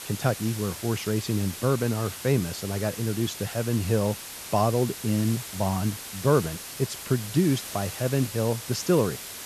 Kentucky where horse racing and bourbon are famous and I got introduced to Heaven Hill Bottled in Bond bourbon. It's produced by Heaven Hill Distillery,